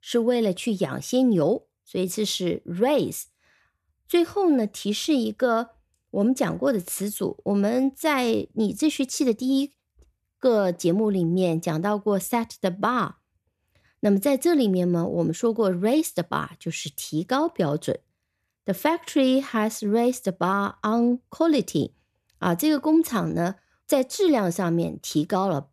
，是为了去养些牛，所以这是 raise。最后呢，提示一个。我们讲过的词组，我们在你这学期的第一个节目里面讲到过 set the bar。那么在这里面呢，我们说过 raise the bar 就是提高标准。The factory has raised the bar on quality。啊，这个工厂呢，在质量上面提高了